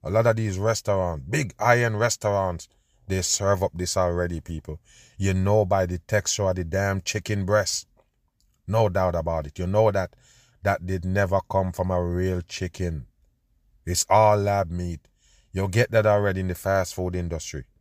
a lot of these restaurants, big iron restaurants, they serve up this already, people. You know by the texture of the damn chicken breast. No doubt about it. You know that that did never come from a real chicken. It's all lab meat. You'll get that already in the fast food industry.